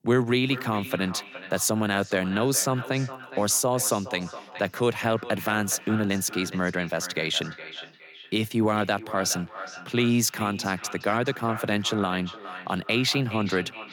we're really confident that someone out there knows something or saw something that could help advance unalinsky's murder investigation if you are that person please contact the guard the confidential line on 1800